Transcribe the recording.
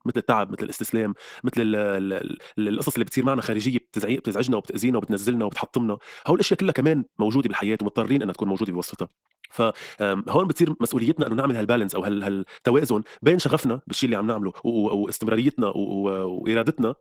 مثل التعب مثل الاستسلام مثل القصص اللي بتصير معنا خارجية بتزعجنا وبتأذينا وبتنزلنا وبتحطمنا، هول الاشياء كلها كمان موجودة بالحياة ومضطرين انها تكون موجودة بوصفتها فهون بتصير مسؤوليتنا انه نعمل هالبالانس او هال هالتوازن بين شغفنا بالشيء اللي عم نعمله واستمراريتنا وارادتنا